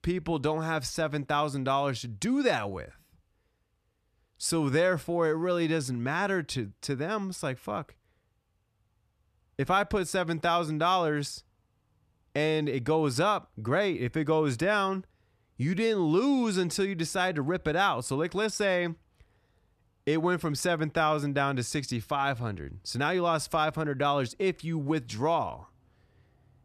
people don't have $7,000 to do that with. So therefore, it really doesn't matter to, to them. It's like, fuck. If I put $7,000 and it goes up, great. If it goes down, you didn't lose until you decide to rip it out. So, like, let's say it went from $7,000 down to $6,500. So now you lost $500 if you withdraw.